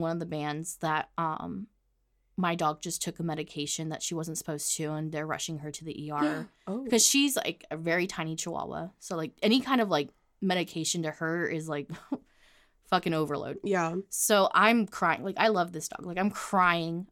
one of the bands that um, my dog just took a medication that she wasn't supposed to, and they're rushing her to the ER because yeah. oh. she's like a very tiny Chihuahua. So like any kind of like medication to her is like. fucking overload yeah so i'm crying like i love this dog like i'm crying